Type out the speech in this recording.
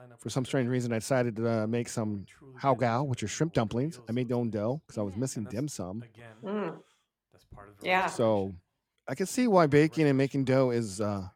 for some strange reason, I decided to uh, make some. How gal which are shrimp dumplings. I made the own dough because I was missing dim sum. Mm. Yeah. So I can see why baking and making dough is uh,